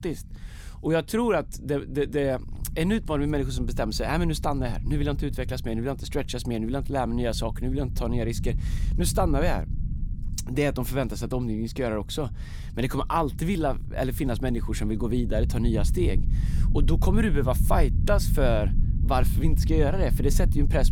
Och jag tror att det, det, det är en utmaning med människor som bestämmer sig, Nej, men nu stannar jag här, nu vill jag inte utvecklas mer, nu vill jag inte stretchas mer, nu vill jag inte lära mig nya saker, nu vill jag inte ta nya risker. Nu stannar vi här. Det är att de förväntar sig att omgivningen ska göra det också. Men det kommer alltid vilja, eller finnas människor som vill gå vidare, ta nya steg. Och då kommer du behöva fightas för varför vi inte ska göra det, för det sätter ju en press